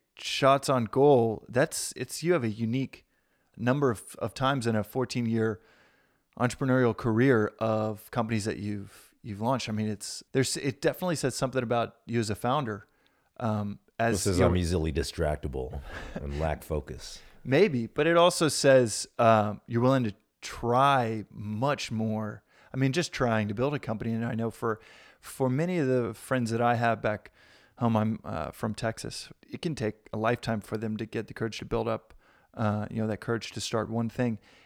shots on goal that's it's you have a unique number of, of times in a 14 year entrepreneurial career of companies that you've you've launched i mean it's there's it definitely says something about you as a founder um as i am easily distractible and lack focus Maybe, but it also says uh, you're willing to try much more. I mean, just trying to build a company, and I know for for many of the friends that I have back home I'm uh, from Texas, it can take a lifetime for them to get the courage to build up uh, you know that courage to start one thing,